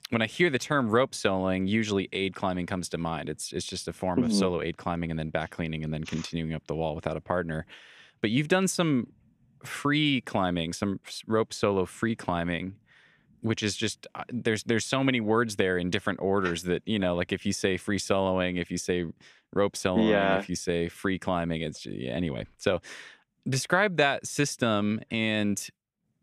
when I hear the term rope soloing, usually aid climbing comes to mind. It's it's just a form mm-hmm. of solo aid climbing, and then back cleaning, and then continuing up the wall without a partner. But you've done some free climbing, some rope solo free climbing. Which is just there's there's so many words there in different orders that you know like if you say free soloing if you say rope soloing yeah. if you say free climbing it's yeah, anyway so describe that system and